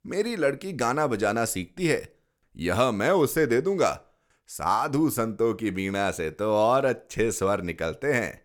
मेरी लड़की गाना बजाना सीखती है यह मैं उसे दे दूंगा साधु संतों की वीणा से तो और अच्छे स्वर निकलते हैं